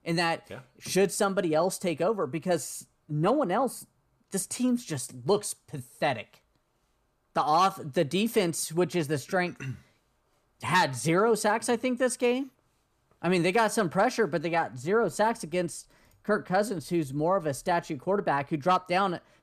And that yeah. should somebody else take over because no one else, this team just looks pathetic. The off the defense, which is the strength, had zero sacks. I think this game, I mean, they got some pressure, but they got zero sacks against Kirk Cousins, who's more of a statue quarterback, who dropped down at